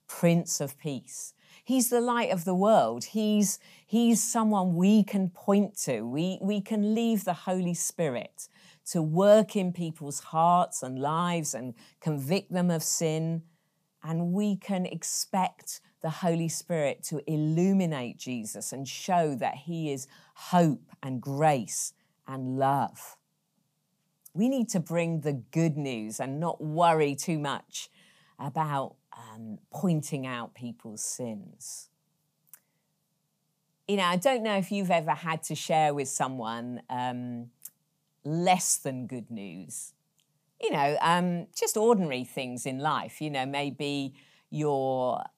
Prince of Peace. He's the light of the world. He's, he's someone we can point to. We, we can leave the Holy Spirit to work in people's hearts and lives and convict them of sin, and we can expect the Holy Spirit to illuminate Jesus and show that he is hope and grace and love. We need to bring the good news and not worry too much about um, pointing out people's sins. You know I don't know if you've ever had to share with someone um, less than good news you know um, just ordinary things in life you know maybe your